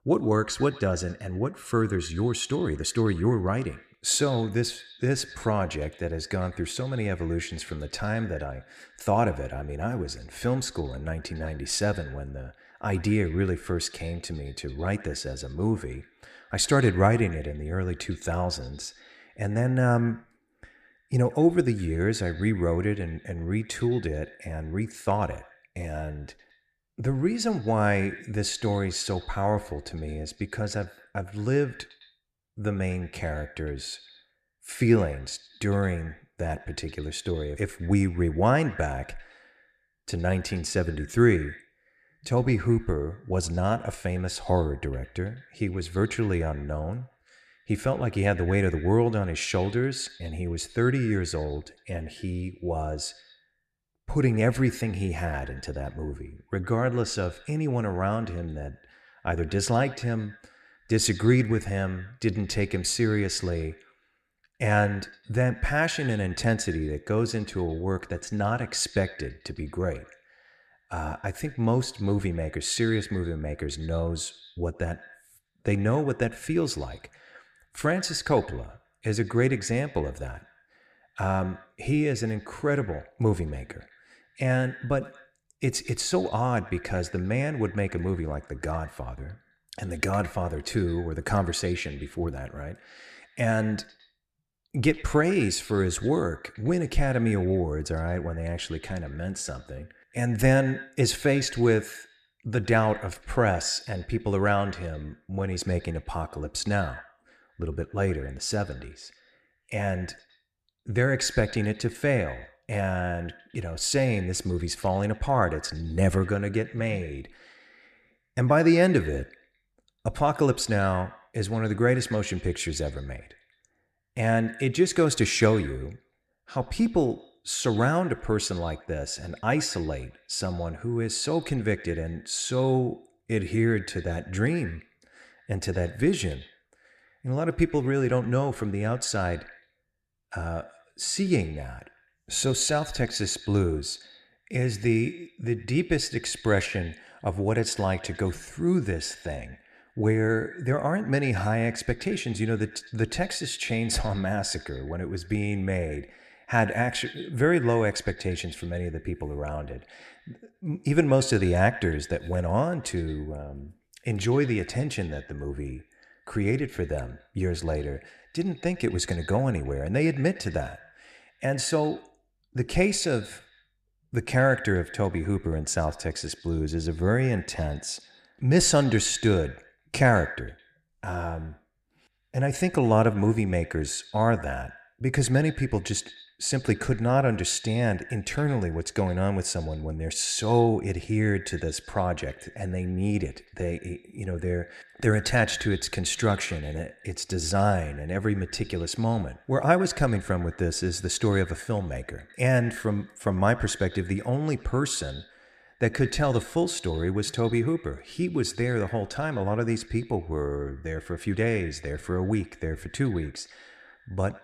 what works, what doesn't and what furthers your story, the story you're writing. So this this project that has gone through so many evolutions from the time that I thought of it. I mean, I was in film school in 1997 when the idea really first came to me to write this as a movie. I started writing it in the early 2000s, and then um, you know over the years I rewrote it and, and retooled it and rethought it. And the reason why this story is so powerful to me is because I've I've lived. The main character's feelings during that particular story. If we rewind back to 1973, Toby Hooper was not a famous horror director. He was virtually unknown. He felt like he had the weight of the world on his shoulders, and he was 30 years old, and he was putting everything he had into that movie, regardless of anyone around him that either disliked him. Disagreed with him, didn't take him seriously, and that passion and intensity that goes into a work that's not expected to be great—I uh, think most movie makers, serious movie makers, knows what that—they know what that feels like. Francis Coppola is a great example of that. Um, he is an incredible movie maker, and but it's—it's it's so odd because the man would make a movie like *The Godfather* and the godfather too or the conversation before that right and get praise for his work win academy awards all right when they actually kind of meant something and then is faced with the doubt of press and people around him when he's making apocalypse now a little bit later in the seventies and they're expecting it to fail and you know saying this movie's falling apart it's never going to get made and by the end of it Apocalypse Now is one of the greatest motion pictures ever made. And it just goes to show you how people surround a person like this and isolate someone who is so convicted and so adhered to that dream and to that vision. And a lot of people really don't know from the outside uh, seeing that. So, South Texas Blues is the, the deepest expression of what it's like to go through this thing. Where there aren't many high expectations. You know, the, the Texas Chainsaw Massacre, when it was being made, had very low expectations for many of the people around it. Even most of the actors that went on to um, enjoy the attention that the movie created for them years later didn't think it was going to go anywhere, and they admit to that. And so the case of the character of Toby Hooper in South Texas Blues is a very intense, misunderstood character um, and i think a lot of movie makers are that because many people just simply could not understand internally what's going on with someone when they're so adhered to this project and they need it they you know they're they're attached to its construction and it, its design and every meticulous moment where i was coming from with this is the story of a filmmaker and from from my perspective the only person that could tell the full story was Toby Hooper. He was there the whole time. A lot of these people were there for a few days, there for a week, there for two weeks, but